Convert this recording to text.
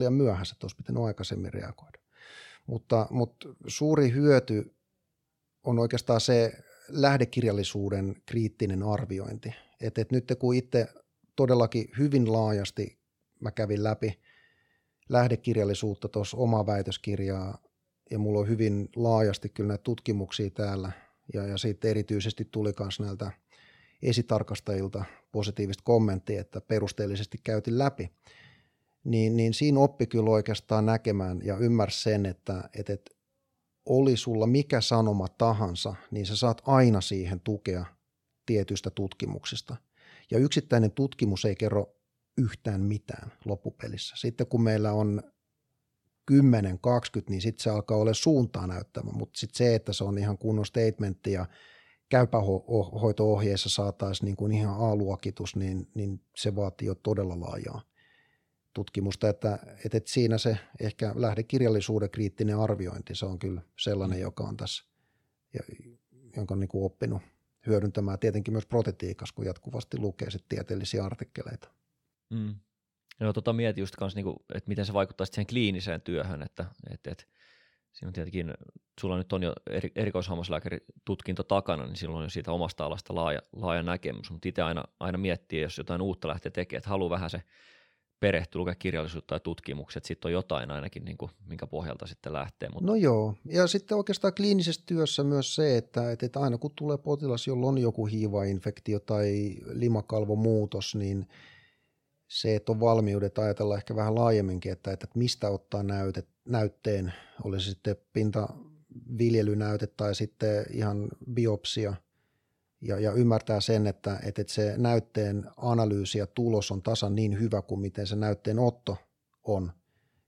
liian myöhässä, että olisi pitänyt aikaisemmin reagoida. Mutta mut suuri hyöty on oikeastaan se lähdekirjallisuuden kriittinen arviointi, että et nyt kun itse todellakin hyvin laajasti mä kävin läpi lähdekirjallisuutta tuossa omaa väitöskirjaa ja mulla on hyvin laajasti kyllä näitä tutkimuksia täällä ja, ja sitten erityisesti tuli myös näiltä esitarkastajilta positiivista kommenttia, että perusteellisesti käytin läpi, niin, niin siinä oppi kyllä oikeastaan näkemään ja ymmärsi sen, että, et, et oli sulla mikä sanoma tahansa, niin sä saat aina siihen tukea tietystä tutkimuksista. Ja yksittäinen tutkimus ei kerro yhtään mitään loppupelissä. Sitten kun meillä on 10-20, niin sitten se alkaa olla suuntaan näyttävä, mutta sitten se, että se on ihan kunnon statementti ja käypähoito-ohjeessa ho- saataisiin niin kuin ihan A-luokitus, niin, niin se vaatii jo todella laajaa tutkimusta, että, että siinä se ehkä lähdekirjallisuuden kriittinen arviointi. Se on kyllä sellainen, joka on tässä, jonka on niin kuin oppinut hyödyntämään tietenkin myös protetiikassa, kun jatkuvasti lukee tieteellisiä artikkeleita. Mm. No, tota, mieti just kanssa, niin kuin, että miten se vaikuttaa sitten siihen kliiniseen työhön, että, että, että siinä on tietenkin, sulla nyt on jo eri, takana, niin silloin on jo siitä omasta alasta laaja, laaja näkemys, mutta itse aina, aina miettii, jos jotain uutta lähtee tekemään, että haluaa vähän se perehty, lukea kirjallisuutta ja tutkimuksia, että sitten on jotain ainakin, niin kuin, minkä pohjalta sitten lähtee. Mutta... No joo, ja sitten oikeastaan kliinisessä työssä myös se, että, että aina kun tulee potilas, jolla on joku hiivainfektio tai limakalvomuutos, niin, se, että on valmiudet ajatella ehkä vähän laajemminkin, että, että mistä ottaa näytet, näytteen, oli se sitten pintaviljelynäyte tai sitten ihan biopsia, ja, ja ymmärtää sen, että, että, että, se näytteen analyysi ja tulos on tasan niin hyvä kuin miten se näytteen otto on,